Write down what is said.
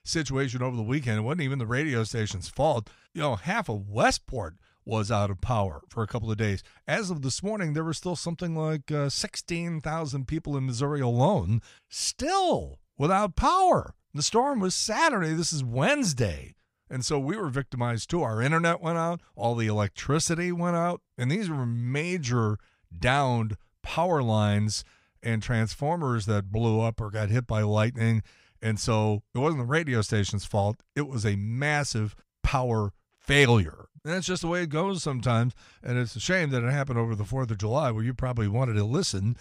situation over the weekend. It wasn't even the radio station's fault. You know, half of Westport. Was out of power for a couple of days. As of this morning, there were still something like uh, 16,000 people in Missouri alone, still without power. The storm was Saturday. This is Wednesday. And so we were victimized too. Our internet went out, all the electricity went out. And these were major downed power lines and transformers that blew up or got hit by lightning. And so it wasn't the radio station's fault, it was a massive power failure. And that's just the way it goes sometimes. And it's a shame that it happened over the 4th of July where you probably wanted to listen